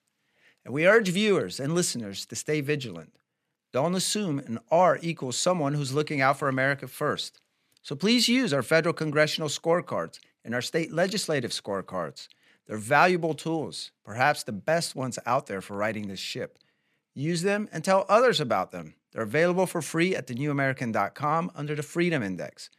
And we urge viewers and listeners to stay vigilant. Don't assume an R equals someone who's looking out for America first. So please use our federal congressional scorecards and our state legislative scorecards. They're valuable tools, perhaps the best ones out there for riding this ship. Use them and tell others about them. They're available for free at thenewamerican.com under the Freedom Index.